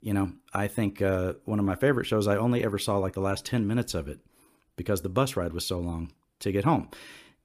You know, I think uh, one of my favorite shows, I only ever saw like the last 10 minutes of it because the bus ride was so long to get home.